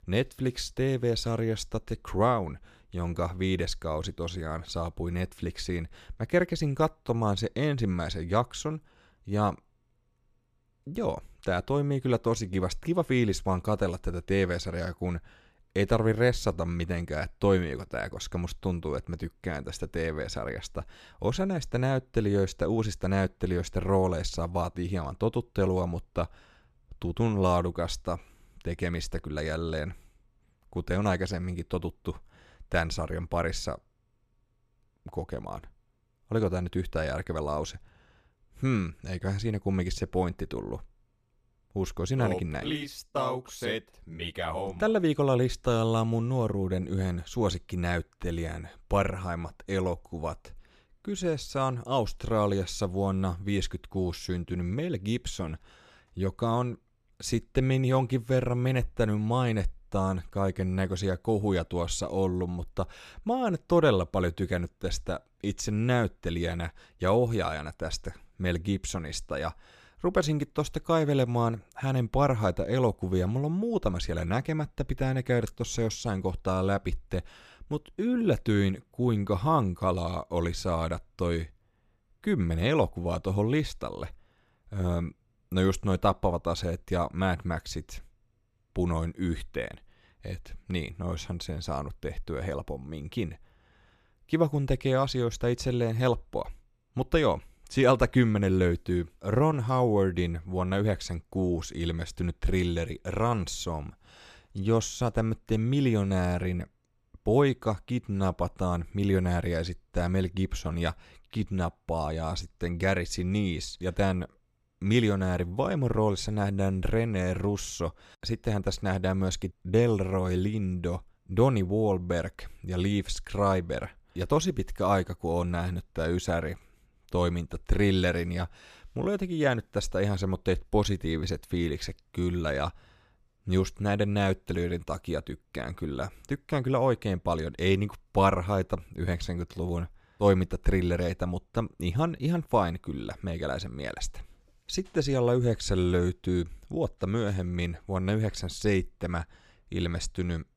Netflix-tv-sarjasta The Crown, jonka viides kausi tosiaan saapui Netflixiin. Mä kerkesin katsomaan se ensimmäisen jakson, ja joo, tää toimii kyllä tosi kivasti. Kiva fiilis vaan katella tätä tv-sarjaa, kun ei tarvi ressata mitenkään, että toimiiko tämä, koska musta tuntuu, että mä tykkään tästä TV-sarjasta. Osa näistä näyttelijöistä, uusista näyttelijöistä rooleissa vaatii hieman totuttelua, mutta tutun laadukasta tekemistä kyllä jälleen, kuten on aikaisemminkin totuttu tämän sarjan parissa kokemaan. Oliko tämä nyt yhtään järkevä lause? Hmm, eiköhän siinä kumminkin se pointti tullut. Uskoisin ainakin näin. Tällä viikolla listalla on mun nuoruuden yhden suosikkinäyttelijän parhaimmat elokuvat. Kyseessä on Australiassa vuonna 1956 syntynyt Mel Gibson, joka on sitten jonkin verran menettänyt mainettaan, kaiken näköisiä kohuja tuossa ollut, mutta mä oon todella paljon tykännyt tästä itse näyttelijänä ja ohjaajana tästä Mel Gibsonista ja rupesinkin tuosta kaivelemaan hänen parhaita elokuvia. Mulla on muutama siellä näkemättä, pitää ne käydä tuossa jossain kohtaa läpitte. Mutta yllätyin, kuinka hankalaa oli saada toi kymmenen elokuvaa tuohon listalle. Öö, no just noi tappavat aseet ja Mad Maxit punoin yhteen. Et niin, noishan sen saanut tehtyä helpomminkin. Kiva kun tekee asioista itselleen helppoa. Mutta joo, Sieltä kymmenen löytyy Ron Howardin vuonna 1996 ilmestynyt trilleri Ransom, jossa tämmöinen miljonäärin poika kidnappataan, miljonääriä esittää Mel Gibson ja kidnappaa ja sitten Gary Sinise. Ja tämän miljonäärin vaimon roolissa nähdään René Russo. Sittenhän tässä nähdään myöskin Delroy Lindo, Donny Wahlberg ja Leif Schreiber. Ja tosi pitkä aika, kun on nähnyt tää Ysäri, toimintatrillerin ja mulla on jotenkin jäänyt tästä ihan semmoiset positiiviset fiilikset kyllä ja just näiden näyttelyiden takia tykkään kyllä, tykkään kyllä oikein paljon, ei niinku parhaita 90-luvun toimintatrillereitä, mutta ihan, ihan fine kyllä meikäläisen mielestä. Sitten siellä yhdeksän löytyy vuotta myöhemmin, vuonna 97 ilmestynyt